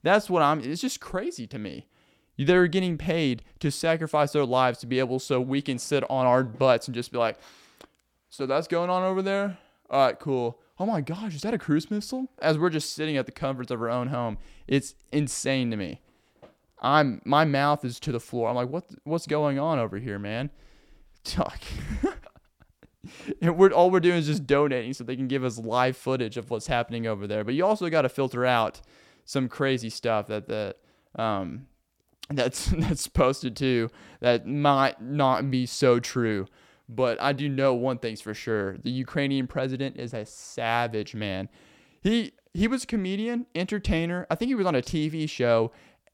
That's what I'm it's just crazy to me. They are getting paid to sacrifice their lives to be able so we can sit on our butts and just be like So that's going on over there? All right, cool. Oh my gosh, is that a cruise missile? As we're just sitting at the comforts of our own home, it's insane to me. I'm my mouth is to the floor. I'm like what what's going on over here, man? Talk. and we're all we're doing is just donating so they can give us live footage of what's happening over there. But you also got to filter out some crazy stuff that, that um, that's that's posted to that might not be so true but I do know one thing's for sure the Ukrainian president is a savage man he he was a comedian entertainer I think he was on a TV show